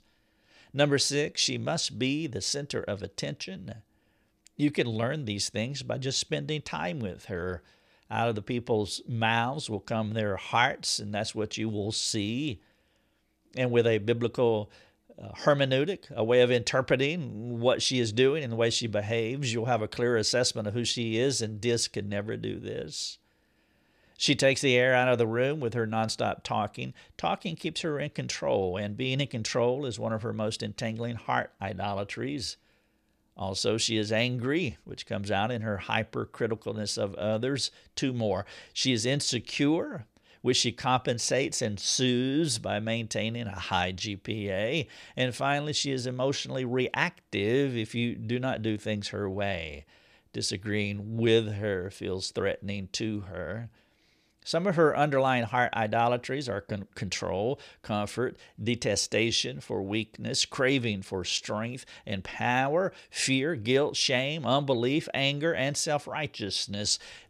Number six, she must be the center of attention. You can learn these things by just spending time with her. Out of the people's mouths will come their hearts, and that's what you will see. And with a biblical uh, hermeneutic, a way of interpreting what she is doing and the way she behaves, you'll have a clear assessment of who she is, and Dis could never do this. She takes the air out of the room with her nonstop talking. Talking keeps her in control, and being in control is one of her most entangling heart idolatries. Also, she is angry, which comes out in her hypercriticalness of others. Two more. She is insecure, which she compensates and sues by maintaining a high GPA. And finally, she is emotionally reactive if you do not do things her way. Disagreeing with her feels threatening to her. Some of her underlying heart idolatries are con- control, comfort, detestation for weakness, craving for strength and power, fear, guilt, shame, unbelief, anger and self-righteousness.